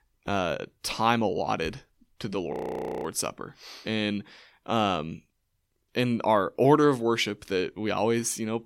uh, time allotted to the Lord's Supper. And um, in our order of worship that we always, you know,